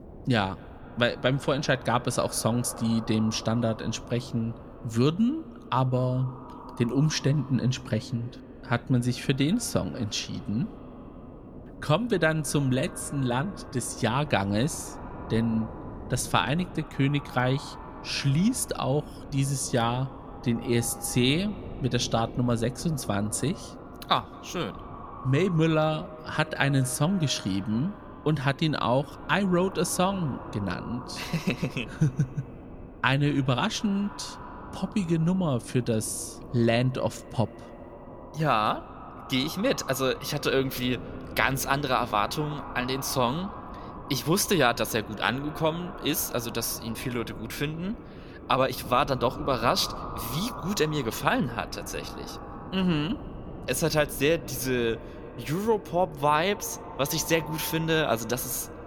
ja, weil beim Vorentscheid gab es auch Songs, die dem Standard entsprechen würden, aber den umständen entsprechend hat man sich für den song entschieden kommen wir dann zum letzten land des jahrganges denn das vereinigte königreich schließt auch dieses jahr den esc mit der startnummer 26 ah schön may müller hat einen song geschrieben und hat ihn auch i wrote a song genannt eine überraschend Poppige Nummer für das Land of Pop. Ja, gehe ich mit. Also, ich hatte irgendwie ganz andere Erwartungen an den Song. Ich wusste ja, dass er gut angekommen ist, also dass ihn viele Leute gut finden. Aber ich war dann doch überrascht, wie gut er mir gefallen hat, tatsächlich. Mhm. Es hat halt sehr diese Europop-Vibes, was ich sehr gut finde. Also, das ist,